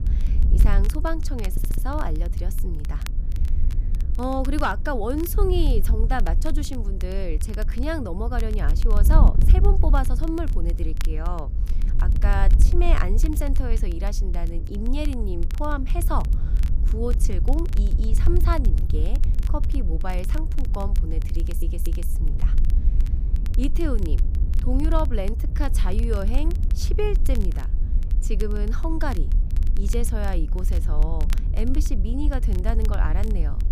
이상 소방청에서 알려드렸습니다. 어, 그리고 아까 원숭이 정답 맞춰주신 분들 제가 그냥 넘어가려니 아쉬워서 세분 뽑아서 선물 보내드릴게요. 아까 치매안심센터에서 일하신다는 임예리님 포함해서 95702234님께 커피모바일 상품권 보내드리겠습니다. 이태우님, 동유럽 렌트카 자유여행 10일째입니다. 지금은 헝가리. 이제서야 이곳에서 MBC 미니가 된다는 걸 알았네요.